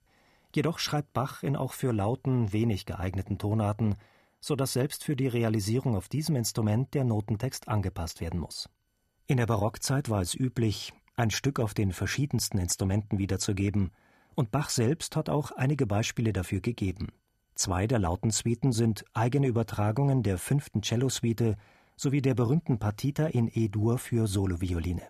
Jedoch schreibt Bach in auch für lauten, wenig geeigneten Tonarten, so dass selbst für die Realisierung auf diesem Instrument der Notentext angepasst werden muss. In der Barockzeit war es üblich, ein Stück auf den verschiedensten Instrumenten wiederzugeben und Bach selbst hat auch einige Beispiele dafür gegeben. Zwei der Lautensuiten sind eigene Übertragungen der fünften Cellosuite sowie der berühmten Partita in E-Dur für Solovioline.